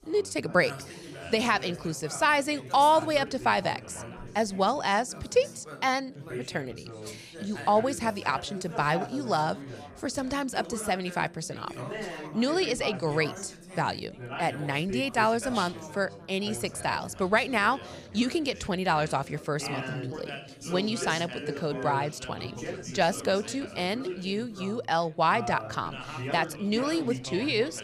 need to take a break. They have inclusive sizing all the way up to 5X, as well as petite and Maternity, you always have the option to buy what you love for sometimes up to 75% off. Newly is a great value. At $98 a month for any six styles. But right now, you can get $20 off your first month of newly when you sign up with the code BRIDES20. Just go to N U U L Y dot com. That's newly with two U's